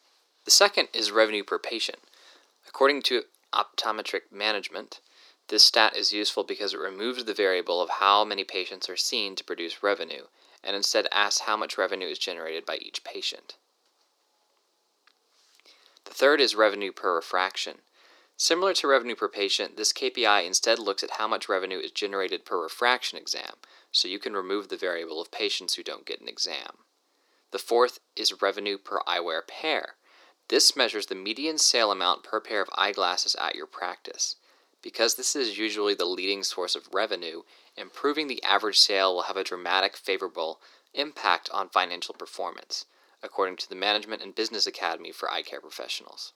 The second is revenue per patient. According to optometric management, this stat is useful because it removes the variable of how many patients are seen to produce revenue and instead asks how much revenue is generated by each patient. The third is revenue per refraction. Similar to revenue per patient, this KPI instead looks at how much revenue is generated per refraction exam, so you can remove the variable of patients who don't get an exam. The fourth is revenue per eyewear pair. This measures the median sale amount per pair of eyeglasses at your practice. Because this is usually the leading source of revenue, improving the average sale will have a dramatic favorable impact on financial performance, according to the Management and Business Academy for Eye Care Professionals.